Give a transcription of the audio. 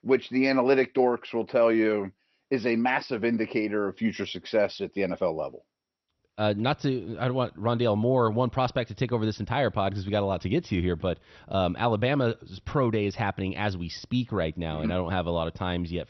which the analytic dorks will tell you is a massive indicator of future success at the NFL level. Uh, not to, I don't want Rondell Moore, one prospect, to take over this entire pod because we got a lot to get to here. But um, Alabama's pro day is happening as we speak right now. Mm-hmm. And I don't have a lot of times yet